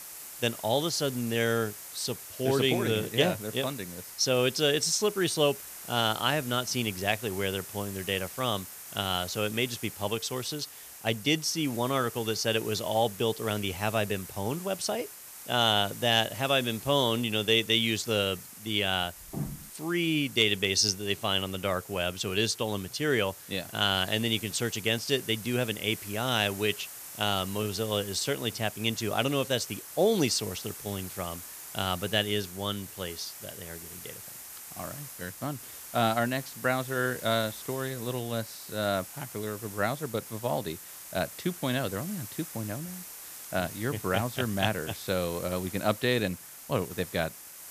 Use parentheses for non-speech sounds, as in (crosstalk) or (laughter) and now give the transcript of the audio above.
then all of a sudden they're supporting, they're supporting the – yeah, yeah, they're yep. funding this. So it's a it's a slippery slope. Uh, I have not seen exactly where they're pulling their data from, uh, so it may just be public sources. I did see one article that said it was all built around the Have I Been Pwned website. Uh, that Have I Been Pwned, you know, they they use the the uh, free databases that they find on the dark web, so it is stolen material. Yeah. Uh, and then you can search against it. They do have an API which uh, Mozilla is certainly tapping into. I don't know if that's the only source they're pulling from, uh, but that is one place that they are getting data from. All right, very fun. Uh, our next browser uh, story, a little less uh, popular of a browser, but Vivaldi uh, 2.0. They're only on 2.0 now. Uh, your browser (laughs) matters. So uh, we can update, and oh, they've got